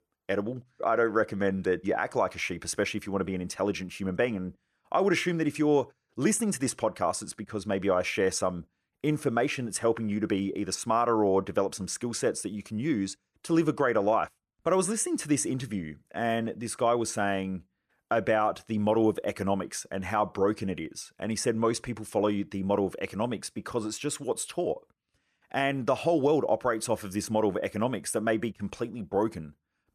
edible. I don't recommend that you act like a sheep, especially if you want to be an intelligent human being. And I would assume that if you're listening to this podcast, it's because maybe I share some information that's helping you to be either smarter or develop some skill sets that you can use. To live a greater life. But I was listening to this interview, and this guy was saying about the model of economics and how broken it is. And he said, Most people follow the model of economics because it's just what's taught. And the whole world operates off of this model of economics that may be completely broken,